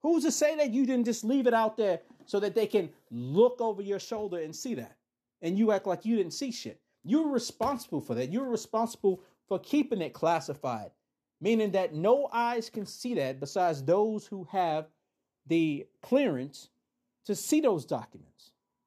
Who's to say that you didn't just leave it out there so that they can look over your shoulder and see that? And you act like you didn't see shit. You're responsible for that. You're responsible for keeping it classified, meaning that no eyes can see that besides those who have the clearance to see those documents.